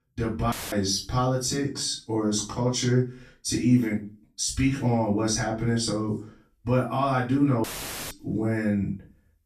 Dubai's politics or its culture to even speak on what's happening. So, but all I do know when